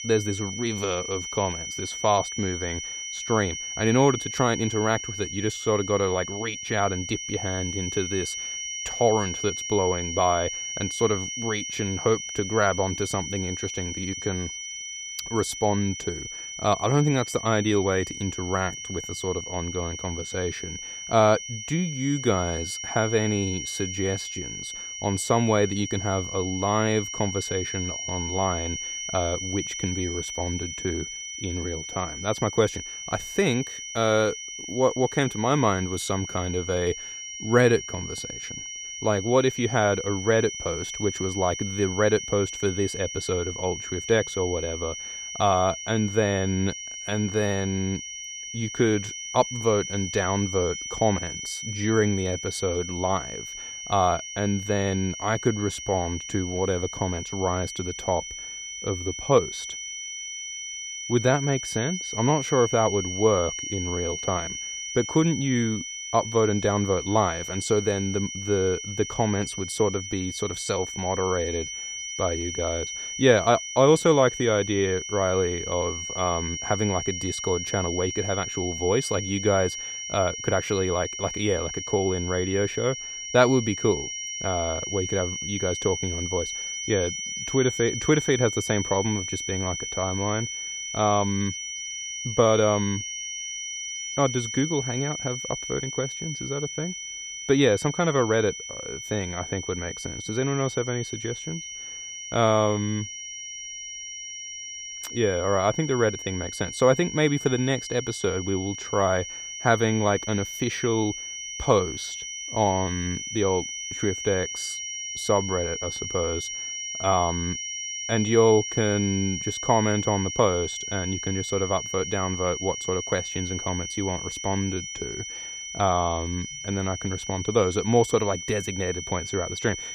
there's this river of comments, this fast moving stream. And in order to try and interact with it, you just sort of got to like reach out and dip your hand into this torrent that's blowing by and sort of reach and hope to grab onto something interesting that you can respond to. Uh, i don't think that's the ideal way to interact with a sort of ongoing conversation. Uh, do you guys have any suggestions on some way that you can have a live conversation online uh, which can be responded to in real time? that's my question. i think uh, what, what came to my mind was some kind of a reddit conversation. Like, what if you had a Reddit post, which was like the Reddit post for this episode of Old Swift X or whatever, uh, and then and then you could upvote and downvote comments during the episode live, uh, and then I could respond to whatever comments rise to the top of the post. Would that make sense? I'm not sure if that would work in real time, but couldn't you? upvote and downvote live. And so then the, the, the comments would sort of be sort of self-moderated by you guys. Yeah. I, I also like the idea Riley of, um, having like a discord channel where you could have actual voice. Like you guys, uh, could actually like, like, yeah, like a call in radio show. That would be cool. Uh, where you could have you guys talking on voice. Yeah. Twitter feed, Twitter feed has the same problem of just being like a timeline. Um, but, um, Oh, does Google Hangout have upvoting questions? Is that a thing? But yeah, some kind of a Reddit thing I think would make sense. Does anyone else have any suggestions? Um, yeah, alright, I think the Reddit thing makes sense. So I think maybe for the next episode we will try having, like, an official post on the old DriftX subreddit, I suppose. Um... And you all can just comment on the post and you can just sort of upvote, downvote what sort of questions and comments you want responded to. Um, and then I can respond to those at more sort of like designated points throughout the stream.